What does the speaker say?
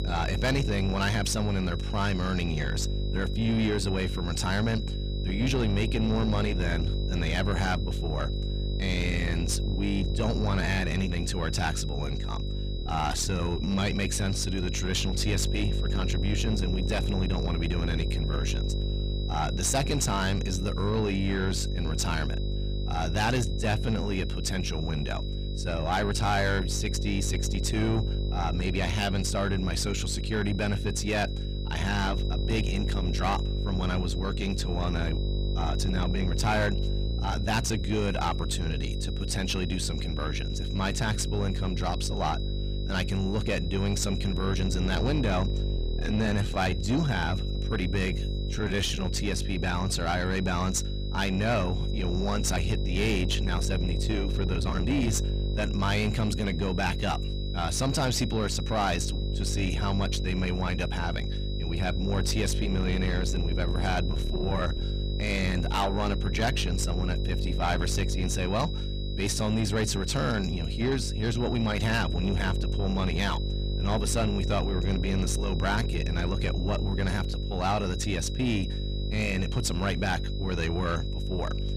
Uh, if anything, when I have someone in their prime earning years they're a few years away from retirement they're usually making more money than, than they ever have before and we don't want to add anything to our taxable income uh, so it might make sense to do the traditional tsp for contributions and we definitely don't want to be doing any conversions uh, the second time is the early years in retirement uh, that is definitely a potential window so i retire 60 62 uh, maybe i haven't started my social security benefits yet I have a big income drop from when I was working to when I, uh, to now being retired. Uh, that's a good opportunity to potentially do some conversions. If my taxable income drops a lot, then I can look at doing some conversions in that window. And then if I do have a pretty big traditional TSP balance or IRA balance, I know you know once I hit the age now 72 for those RMDs that my income is going to go back up. Uh, sometimes people are surprised to see how much they may wind up having. You know, we have more TSP millionaires than we've ever had before. And I'll run a projection, someone at 55 or 60, and say, Well, based on these rates of return, you know, here's, here's what we might have when you have to pull money out. And all of a sudden, we thought we were going to be in this low bracket. And I look at what we're going to have to pull out of the TSP, and it puts them right back where they were before.